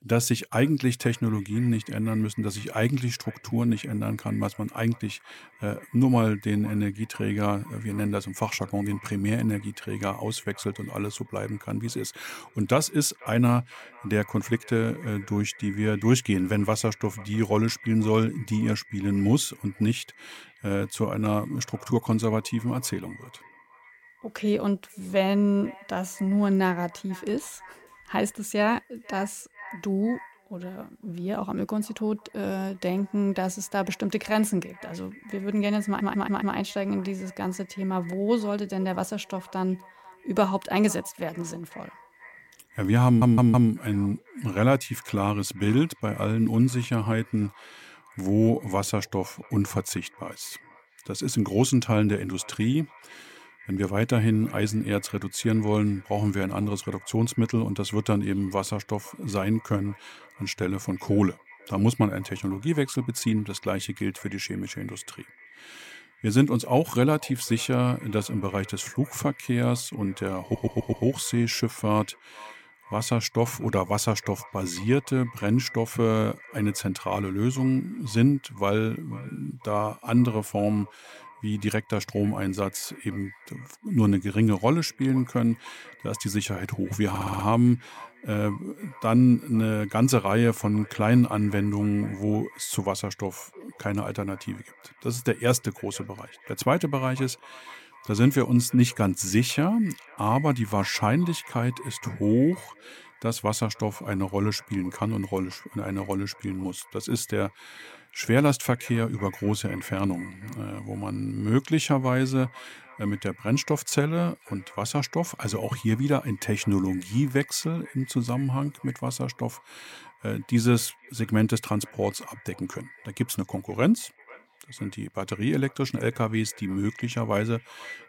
dass sich eigentlich Technologien nicht ändern müssen, dass sich eigentlich Strukturen nicht ändern kann, was man eigentlich äh, nur mal den Energieträger wir nennen das im Fachjargon, den Primärenergieträger auswechselt und alles so bleiben kann, wie es ist. Und das ist einer der Konflikte, durch die wir durchgehen, wenn Wasserstoff die Rolle spielen soll, die er spielen muss und nicht äh, zu einer strukturkonservativen Erzählung wird. Okay, und wenn das nur Narrativ ist, heißt es ja, dass du oder wir auch am Institut äh, denken, dass es da bestimmte Grenzen gibt. Also, wir würden gerne jetzt mal einsteigen in dieses ganze Thema, wo sollte denn der Wasserstoff dann überhaupt eingesetzt werden sinnvoll? Ja, wir haben ein relativ klares Bild bei allen Unsicherheiten, wo Wasserstoff unverzichtbar ist. Das ist in großen Teilen der Industrie. Wenn wir weiterhin Eisenerz reduzieren wollen, brauchen wir ein anderes Reduktionsmittel und das wird dann eben Wasserstoff sein können anstelle von Kohle. Da muss man einen Technologiewechsel beziehen. Das Gleiche gilt für die chemische Industrie. Wir sind uns auch relativ sicher, dass im Bereich des Flugverkehrs und der Hochseeschifffahrt Wasserstoff oder wasserstoffbasierte Brennstoffe eine zentrale Lösung sind, weil da andere Formen wie direkter Stromeinsatz eben nur eine geringe Rolle spielen können. Da ist die Sicherheit hoch. Wir haben dann eine ganze Reihe von kleinen Anwendungen, wo es zu Wasserstoff keine Alternative gibt. Das ist der erste große Bereich. Der zweite Bereich ist, da sind wir uns nicht ganz sicher, aber die Wahrscheinlichkeit ist hoch, dass Wasserstoff eine Rolle spielen kann und eine Rolle spielen muss. Das ist der. Schwerlastverkehr über große Entfernungen, wo man möglicherweise mit der Brennstoffzelle und Wasserstoff, also auch hier wieder ein Technologiewechsel im Zusammenhang mit Wasserstoff, dieses Segment des Transports abdecken können. Da gibt es eine Konkurrenz. Das sind die batterieelektrischen Lkws, die möglicherweise